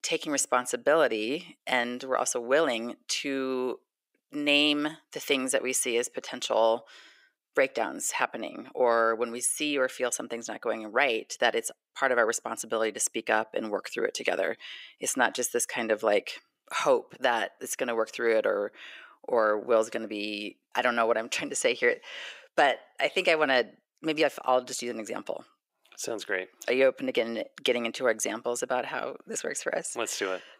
taking responsibility and we're also willing to name the things that we see as potential breakdowns happening or when we see or feel something's not going right that it's part of our responsibility to speak up and work through it together it's not just this kind of like hope that it's going to work through it or or will's going to be i don't know what i'm trying to say here but i think i want to maybe i'll just use an example sounds great are you open again getting, getting into our examples about how this works for us let's do it